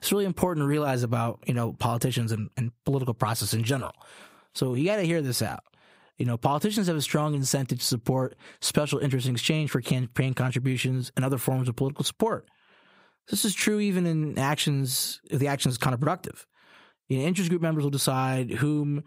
it's really important to realize about you know politicians and, and political process in general so you got to hear this out you know politicians have a strong incentive to support special interest in exchange for campaign contributions and other forms of political support this is true even in actions – if the action is counterproductive. You know, interest group members will decide whom